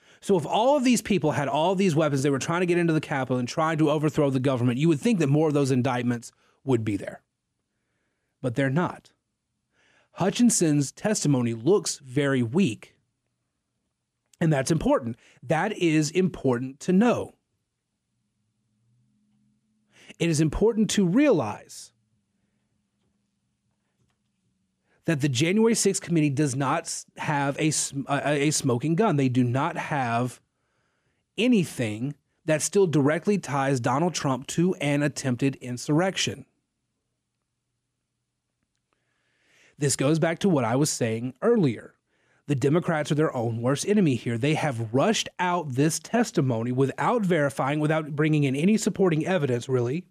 So, if all of these people had all of these weapons, they were trying to get into the Capitol and trying to overthrow the government, you would think that more of those indictments would be there. But they're not. Hutchinson's testimony looks very weak. And that's important. That is important to know. It is important to realize. That the January 6th committee does not have a, a smoking gun. They do not have anything that still directly ties Donald Trump to an attempted insurrection. This goes back to what I was saying earlier. The Democrats are their own worst enemy here. They have rushed out this testimony without verifying, without bringing in any supporting evidence, really.